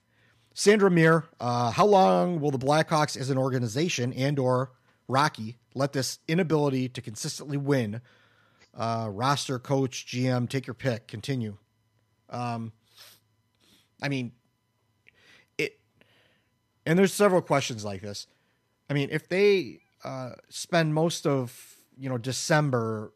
sandra Mir, uh how long will the blackhawks as an organization and or rocky let this inability to consistently win uh, roster, coach, gm, take your pick, continue. um, i mean, it, and there's several questions like this. i mean, if they, uh, spend most of, you know, december